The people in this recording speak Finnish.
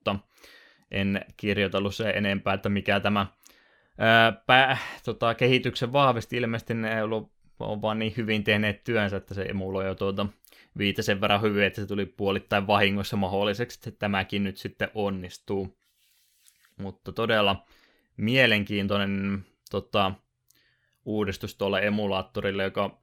En kirjoitellut sen enempää, että mikä tämä ää, pä, tota, kehityksen vahvasti Ilmeisesti ne ei ollut ole vaan niin hyvin tehneet työnsä, että se emuloi jo tuota sen verran hyvin, että se tuli puolittain vahingossa mahdolliseksi, että tämäkin nyt sitten onnistuu. Mutta todella mielenkiintoinen tota, uudistus tuolle emulaattorille, joka